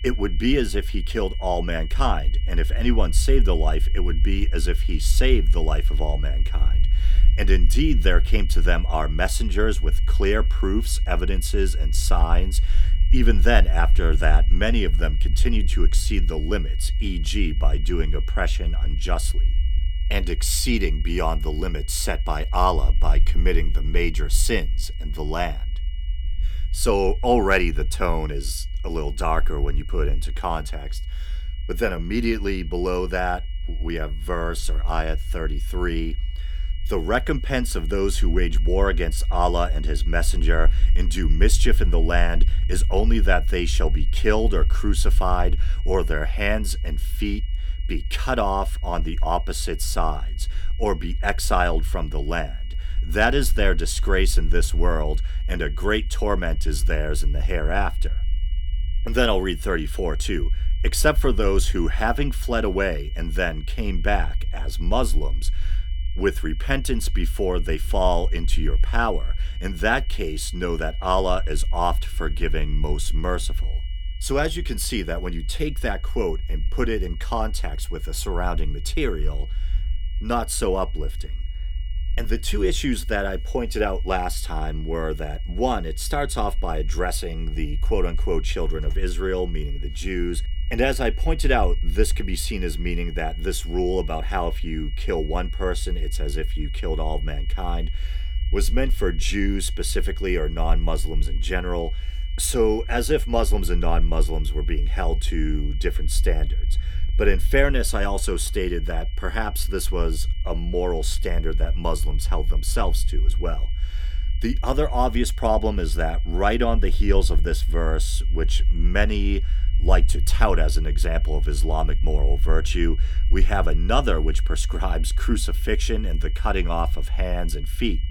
it would be as if he killed all mankind. And if anyone saved the life, it would be as if he saved the life of all mankind. And indeed, there came to them our messengers with clear proofs, evidences, and signs. Even then, after that, many of them continued to exceed the limits, e.g., by doing oppression unjustly, and exceeding beyond the limits set by Allah by committing the major sins in the land. So, already the tone is a little darker when you put it into context. But then, immediately below that, we have verse or ayat 33 the recompense of those who wage war against allah and his messenger and do mischief in the land is only that they shall be killed or crucified or their hands and feet be cut off on the opposite sides or be exiled from the land. that is their disgrace in this world and a great torment is theirs in the hereafter and then i'll read thirty four too except for those who having fled away and then came back as muslims. With repentance before they fall into your power. In that case, know that Allah is oft forgiving, most merciful. So, as you can see, that when you take that quote and put it in context with the surrounding material, not so uplifting. And the two issues that I pointed out last time were that one, it starts off by addressing the quote unquote children of Israel, meaning the Jews. And as I pointed out, this could be seen as meaning that this rule about how if you kill one person, it's as if you killed all of mankind, was meant for Jews specifically or non Muslims in general. So, as if Muslims and non Muslims were being held to different standards. But in fairness, I also stated that perhaps this was a moral standard that Muslims held themselves to as well. The other obvious problem is that right on the heels of this verse, which many like to tout as an example of Islamic moral virtue, we have another which prescribes crucifixion and the cutting off of hands and feet,